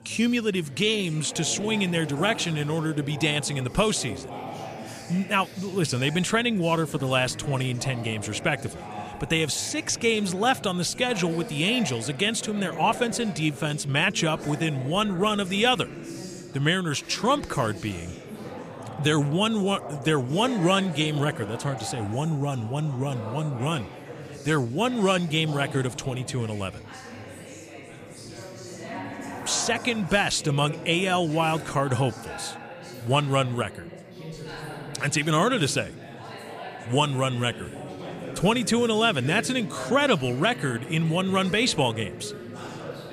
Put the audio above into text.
cumulative games to swing in their direction in order to be dancing in the postseason. Now listen, they've been trending water for the last twenty and ten games respectively, but they have six games left on the schedule with the Angels, against whom their offense and defense match up within one run of the other. The Mariners trump card being their one their one run game record, that's hard to say, one run, one run, one run, their one run game record of twenty two and eleven second best among al wildcard hopefuls one-run record That's even harder to say one-run record 22 and 11 that's an incredible record in one-run baseball games